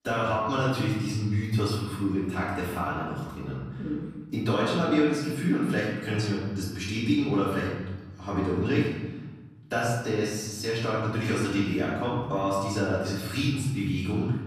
da hat man natürlich diesen Mythos vom früheren Tag der Fahne noch drinnen. Hm. In Deutschland habe ich aber das Gefühl, und vielleicht können Sie das bestätigen, oder vielleicht habe ich da unrecht. Dass das sehr stark natürlich aus der DDR kommt, aber aus dieser, dieser Friedensbewegung,